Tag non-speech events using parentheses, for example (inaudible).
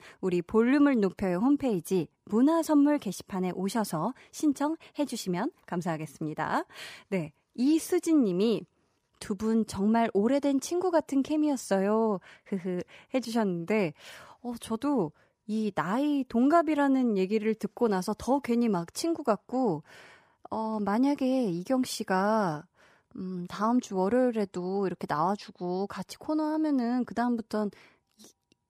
우리 볼륨을 높여요 홈페이지 문화선물 게시판에 오셔서 신청해 주시면 감사하겠습니다. 네. 이수진 님이 두분 정말 오래된 친구 같은 케미였어요 흐흐, (laughs) 해 주셨는데, 어, 저도 이 나이 동갑이라는 얘기를 듣고 나서 더 괜히 막 친구 같고, 어, 만약에 이경 씨가 음, 다음 주 월요일에도 이렇게 나와주고 같이 코너하면은, 그다음부터는 이,